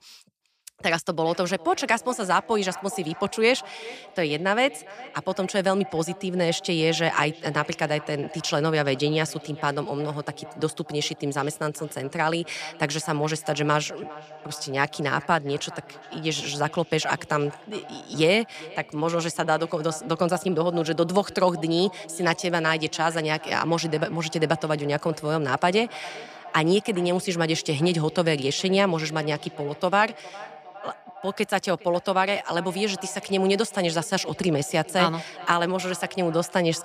Teraz to bolo to, že počkaj aspoň sa zapojíš, aspoň si vypočuješ. To je jedna vec a potom čo je veľmi pozitívne ešte je že aj napríklad aj ten tí členovia vedenia sú tým pádom mnoho taký dostupnejší tým zamestnancom centrály, takže sa môže stať že máš proste nejaký nápad, niečo, tak ideš, zaklopeš, ak tam je, tak možno, že sa dá doko, do, dokonca s ním dohodnúť, že do dvoch, troch dní si na teba nájde čas a, nejak, a môžete debatovať o nejakom tvojom nápade. A niekedy nemusíš mať ešte hneď hotové riešenia, môžeš mať nejaký polotovar, pokrecať o polotovare, alebo vieš, že ty sa k nemu nedostaneš zase až o tri mesiace, áno. ale môže, že sa k nemu dostaneš